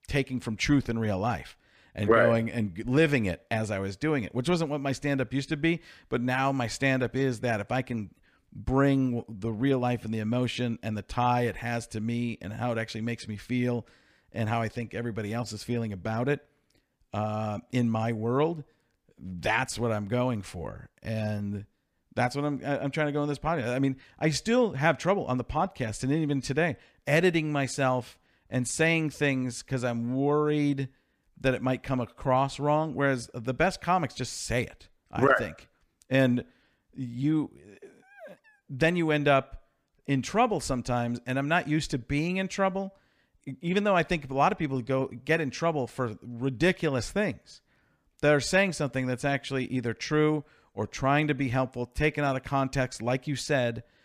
taking from truth in real life and, right. going and living it as I was doing it, which wasn't what my stand up used to be. But now my stand up is that if I can bring the real life and the emotion and the tie it has to me and how it actually makes me feel and how i think everybody else is feeling about it uh, in my world that's what i'm going for and that's what i'm, I'm trying to go in this podcast i mean i still have trouble on the podcast and even today editing myself and saying things because i'm worried that it might come across wrong whereas the best comics just say it i right. think and you then you end up in trouble sometimes and i'm not used to being in trouble even though i think a lot of people go get in trouble for ridiculous things they're saying something that's actually either true or trying to be helpful taken out of context like you said